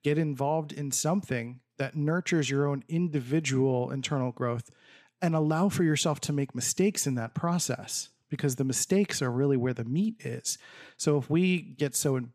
Get involved in something that nurtures your own individual internal growth and allow for yourself to make mistakes in that process because the mistakes are really where the meat is. So, if we get so